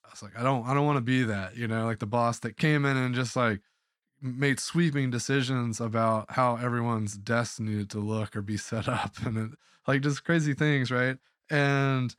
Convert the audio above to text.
I was like, I don't, I don't want to be that, you know, like the boss that came in and just like made sweeping decisions about how everyone's destined to look or be set up and it, like just crazy things. Right. And,